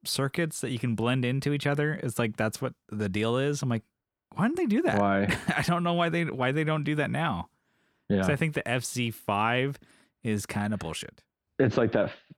Circuits that you can blend into each other. It's like that's what the deal is. I'm like, why don't they do that? Why? I don't know why they why they don't do that now. Yeah, Cause I think the FC five is kind of bullshit. It's like that